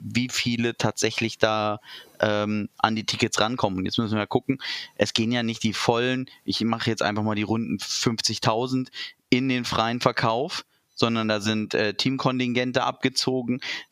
wie viele tatsächlich da... An die Tickets rankommen. jetzt müssen wir mal gucken: Es gehen ja nicht die vollen, ich mache jetzt einfach mal die runden 50.000 in den freien Verkauf, sondern da sind äh, Teamkontingente abgezogen,